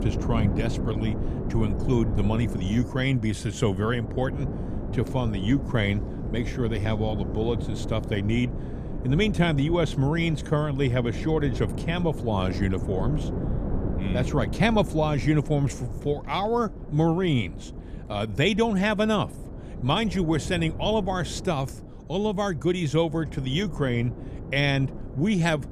is trying desperately to include the money for the Ukraine because it's so very important to fund the Ukraine, make sure they have all the bullets and stuff they need. In the meantime, the U.S. Marines currently have a shortage of camouflage uniforms. Mm. That's right, camouflage uniforms for, for our Marines. Uh, they don't have enough. Mind you, we're sending all of our stuff, all of our goodies over to the Ukraine. And we have